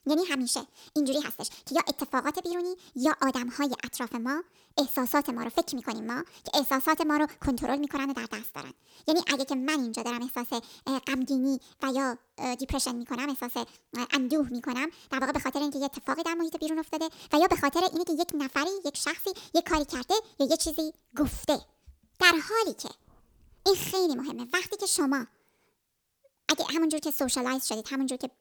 یعنی همیشه اینجوری هستش که یا اتفاقات بیرونی یا آدمهای اطراف ما احساسات ما رو فکر میکنیم ما که احساسات ما رو کنترل میکنن و در دست دارن یعنی اگه که من اینجا دارم احساس غمگینی و یا دیپریشن می کنم احساس اندوه می کنم در واقع به خاطر اینکه یه اتفاقی در محیط بیرون افتاده و یا به خاطر اینه که یک نفری یک شخصی یک کاری کرده یا یه چیزی گفته در حالی که این خیلی مهمه وقتی که شما اگه همون جور که سوشالایز شدید همون جور